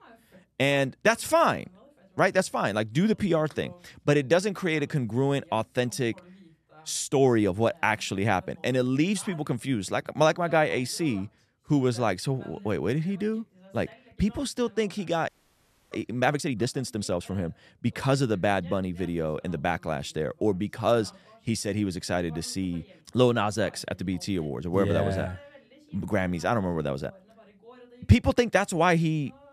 and that's fine right that's fine like do the pr thing but it doesn't create a congruent authentic Story of what actually happened, and it leaves people confused. Like like my guy AC, who was like, "So wait, what did he do?" Like people still think he got Maverick City distanced themselves from him because of the Bad Bunny video and the backlash there, or because he said he was excited to see Lil Nas X at the BT Awards or wherever yeah. that was at Grammys. I don't remember where that was at. People think that's